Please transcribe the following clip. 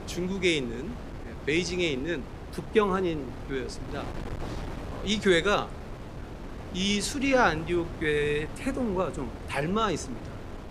중국에 있는 베이징에 있는 북경한인 교회였습니다. 이 교회가 이 수리아 안디옥회의 태동과 좀 닮아 있습니다.